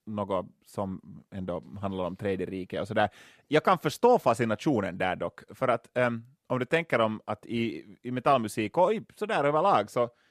något som ändå handlar om tredje riket. Jag kan förstå fascinationen där dock, för att om du tänker om att i metalmusik, och sådär överlag,